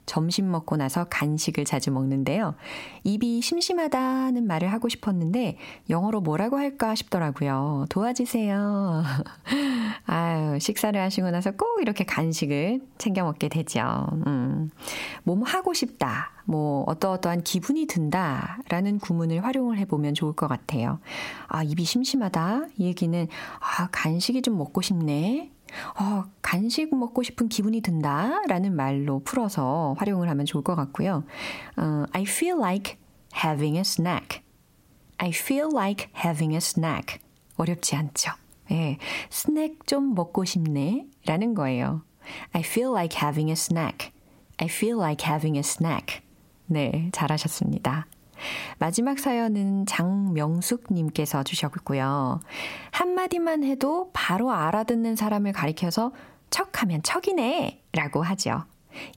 점심 먹고 나서 간식을 자주 먹는데요. 입이 심심하다는 말을 하고 싶었는데 영어로 뭐라고 할까 싶더라고요. 도와주세요. 아유, 식사를 하시고 나서 꼭 이렇게 간식을 챙겨 먹게 되죠. 음. 뭐뭐 하고 싶다. 뭐 어떠어떠한 기분이 든다라는 구문을 활용을 해 보면 좋을 것 같아요. 아, 입이 심심하다. 이 얘기는 아, 간식이 좀 먹고 싶네. 어, 아, 간식 먹고 싶은 기분이 든다라는 말로 풀어서 활용을 하면 좋을 것 같고요. 어, I feel like having a snack. I feel like having a snack. 어렵지 않죠. 예. 스낵 좀 먹고 싶네라는 거예요. I feel like having a snack. I feel like having a snack. 네, 잘하셨습니다. 마지막 사연은 장명숙님께서 주셨고요. 한마디만 해도 바로 알아듣는 사람을 가리켜서 척하면 척이네! 라고 하죠.